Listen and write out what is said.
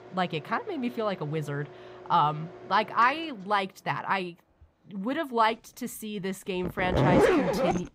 like it kind of made me feel like a wizard um like i liked that i would have liked to see this game franchise